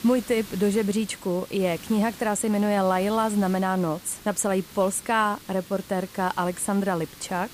Můj tip do žebříčku je kniha, která se jmenuje Layla znamená noc. Napsala ji polská reportérka Alexandra